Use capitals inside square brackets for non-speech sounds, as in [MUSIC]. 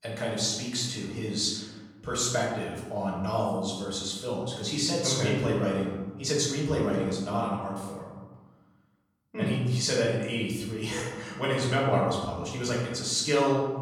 and kind of speaks to his perspective on novels versus films because he said okay. screenplay writing, he said screenplay writing is not an art form and he, he said that in 83 [LAUGHS] when his memoir was published he was like it's a skill